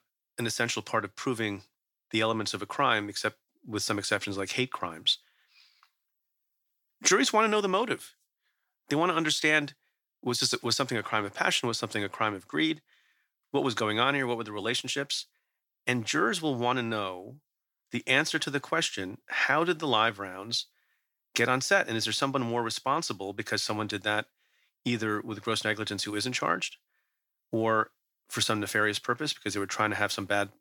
an essential part of proving the elements of a crime, except with some exceptions like hate crimes. Juries want to know the motive. They want to understand was this, was something a crime of passion, was something a crime of greed? What was going on here? What were the relationships? And jurors will want to know the answer to the question how did the live rounds get on set? And is there someone more responsible because someone did that either with gross negligence who isn't charged or for some nefarious purpose because they were trying to have some bad